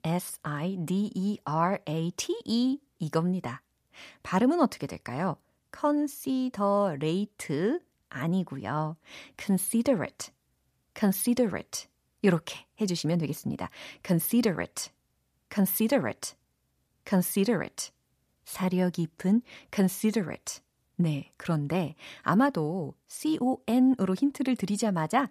S I D E R A T E 이겁니다. 발음은 어떻게 될까요? c o n s i d 아니고요. Considerate, considerate 이렇게 해주시면 되겠습니다. Considerate, considerate, considerate. considerate. 사려 깊은 considerate. 네, 그런데 아마도 C-O-N으로 힌트를 드리자마자